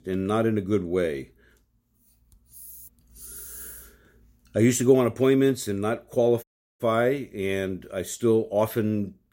and not in a good way. I used to go on appointments and not qualify, and I still often